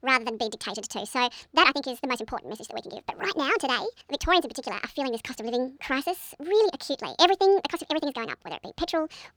rather than be dictated to. So. That I think is the most important message that we can give. But right now, today, Victorians in particular are feeling this cost of living crisis really acutely. Everything, the cost of everything is going up, whether it be petrol